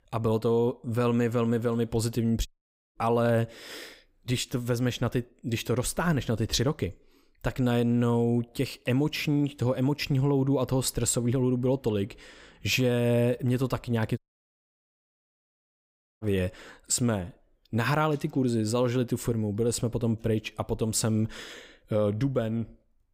A bylo to velmi, velmi, velmi pozitivní přístup, ale když to vezmeš na ty, když to roztáhneš na ty tři roky, tak najednou těch emoční, toho emočního loudu a toho stresového loudu bylo tolik, že mě to taky nějakým právě jsme nahráli ty kurzy, založili tu firmu, byli jsme potom pryč a potom jsem duben,